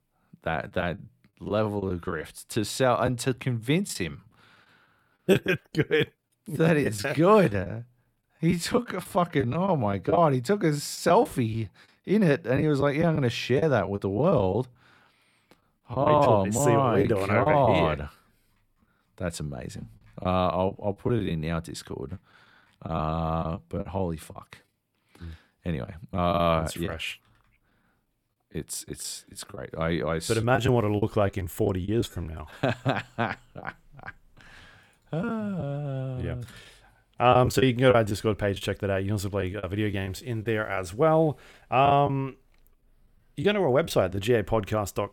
that, that level of grift to sell and to convince him That's good. that it's yeah. good. He took a fucking, oh my God, he took a selfie in it and he was like, yeah, I'm going to share that with the world. Oh my see what my doing God. That's amazing. Uh, I'll I'll put it in our Discord. uh But holy fuck! Anyway, uh, it's fresh. Yeah. It's it's it's great. I I. But imagine what it'll look like in forty years from now. uh, yeah. Um. So you can go to our Discord page, check that out. You can also play uh, video games in there as well. Um. You go to our website,